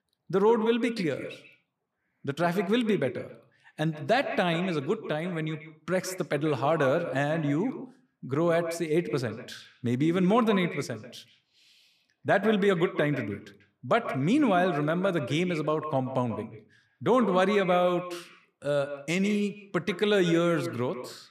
the road will be clear. The traffic will be better. And that time is a good time when you press the pedal harder and you grow at, say, 8%, maybe even more than 8%. That will be a good time to do it. But meanwhile, remember the game is about compounding. Don't worry about uh, any particular year's growth.